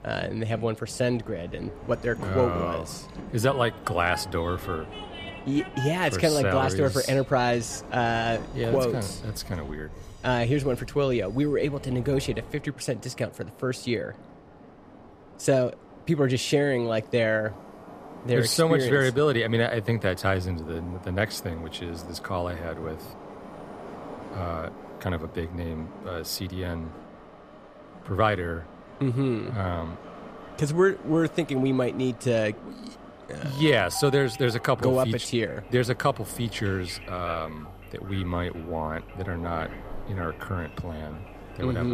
Uh, and they have one for SendGrid and what their quote oh. was is that like glass door for y- Yeah, for it's kind of like glass door for enterprise uh yeah, quotes. That's kind of weird. Uh here's one for Twilio. We were able to negotiate a 50% discount for the first year. So, people are just sharing like their their There's experience. so much variability. I mean, I think that ties into the the next thing, which is this call I had with uh Kind of a big name uh, CDN provider, because mm-hmm. um, we're we're thinking we might need to uh, yeah. So there's there's a couple go fea- up a tier. There's a couple features um, that we might want that are not in our current plan. that mm-hmm.